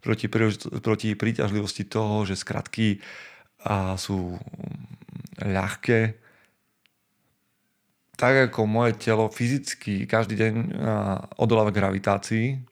proti, proti príťažlivosti toho, že skratky a sú ľahké. Tak ako moje telo fyzicky každý deň odoláva gravitácii,